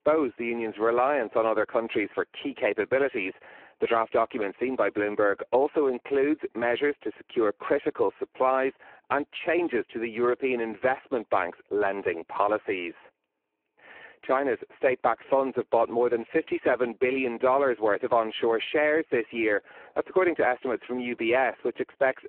the Union's reliance on other countries for key capabilities. The draft document seen by Bloomberg also includes measures to secure critical supplies and changes to the European Investment Bank's lending policies. China's state-backed funds have bought more than $57 billion worth of onshore shares this year, that's according to estimates from UBS, which expects